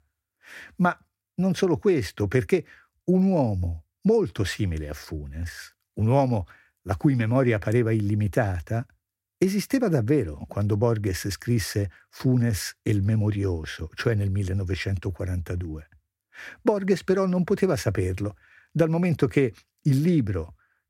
Ma non solo questo, perché un uomo molto simile a Funes, un uomo la cui memoria pareva illimitata esisteva davvero quando Borges scrisse Funes il memorioso cioè nel 1942 Borges però non poteva saperlo dal momento che il libro